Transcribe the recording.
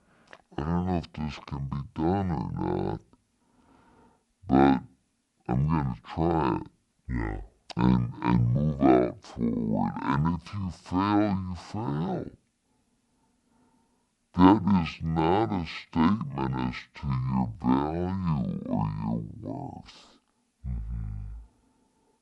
i don't know if this can be done or not but i'm going to try it yeah and, and move out forward and if you fail you fail that is not a statement as to your value or your worth mm-hmm.